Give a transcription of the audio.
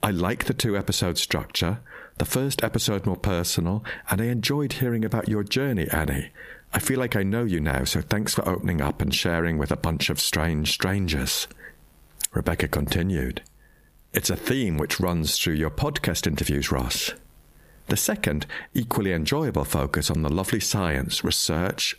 I like the two episode structure, the first episode more personal, and I enjoyed hearing about your journey, Annie. I feel like I know you now, so thanks for opening up and sharing with a bunch of strange, strangers. Rebecca continued. It's a theme which runs through your podcast interviews, Ross. The second, equally enjoyable focus on the lovely science, research,